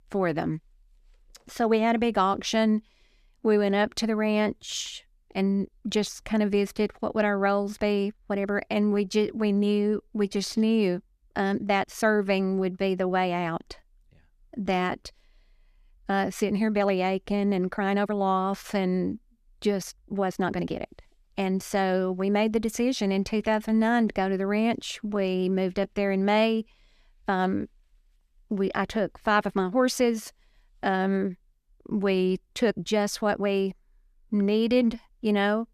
for them. So we had a big auction. We went up to the ranch. And just kind of visited. What would our roles be? Whatever, and we just we knew we just knew um, that serving would be the way out. Yeah. That uh, sitting here belly aching and crying over loss and just was not going to get it. And so we made the decision in two thousand nine to go to the ranch. We moved up there in May. Um, we I took five of my horses. Um, we took just what we needed you know uh,